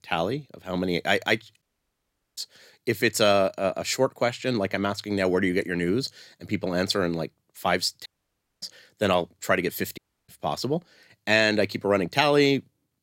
tally of how many I I If it's a, a short question, like I'm asking now, where do you get your news? And people answer in like five ten seconds, then I'll try to get 15 if possible. And I keep a running tally